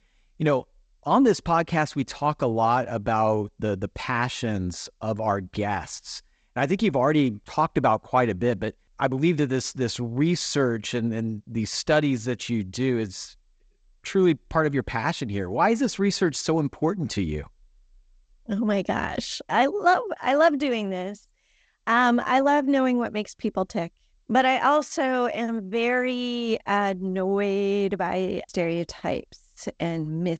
you know, on this podcast, we talk a lot about the the passions of our guests. I think you've already talked about quite a bit, but I believe that this, this research and, and these studies that you do is truly part of your passion here. Why is this research so important to you? Oh my gosh. I love, I love doing this. Um, I love knowing what makes people tick, but I also am very annoyed by stereotypes and